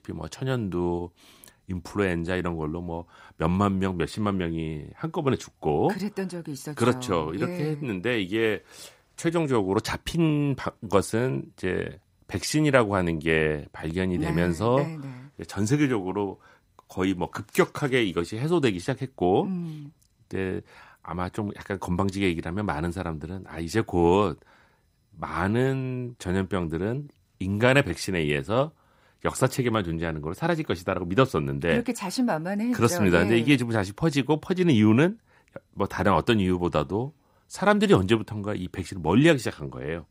뭐 천연도 인플루엔자 이런 걸로 뭐 몇만 명, 몇십만 명이 한꺼번에 죽고. 그랬던 적이 있었죠. 그렇죠. 이렇게 예. 했는데 이게 최종적으로 잡힌 것은 이제 백신이라고 하는 게 발견이 되면서 네. 네. 네. 네. 전 세계적으로 거의 뭐 급격하게 이것이 해소되기 시작했고, 음. 그때 아마 좀 약간 건방지게 얘기를 하면 많은 사람들은 아, 이제 곧 많은 전염병들은 인간의 백신에 의해서 역사책에만 존재하는 걸 사라질 것이다라고 믿었었는데 그렇게 자신만만 그렇습니다. 런데 이게 좀 다시 퍼지고 퍼지는 이유는 뭐 다른 어떤 이유보다도 사람들이 언제부턴가 이 백신을 멀리하기 시작한 거예요.